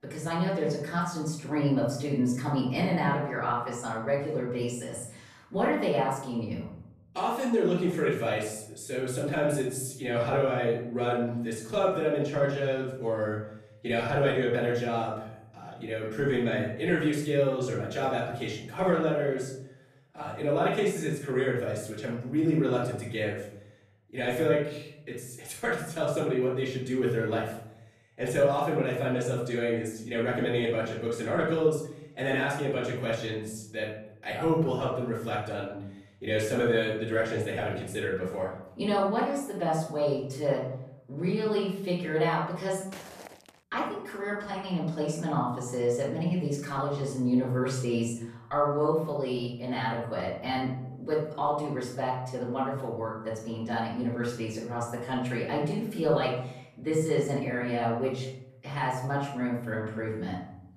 because I know there's a constant stream of students coming in and out of your office on a regular basis. What are they asking you? Often they're looking for advice, so sometimes it's you know how do I run this club that I'm in charge of or you know, how do I do a better job?, uh, you know, improving my interview skills or my job application cover letters? Uh, in a lot of cases, it's career advice, which I'm really reluctant to give. You know, I feel like it's it's hard to tell somebody what they should do with their life. And so often what I find myself doing is, you know, recommending a bunch of books and articles and then asking a bunch of questions that I hope will help them reflect on, you know, some of the the directions they haven't considered before, you know, what is the best way to really figure it out? because, I think career planning and placement offices at many of these colleges and universities are woefully inadequate and with all due respect to the wonderful work that's being done at universities across the country I do feel like this is an area which has much room for improvement.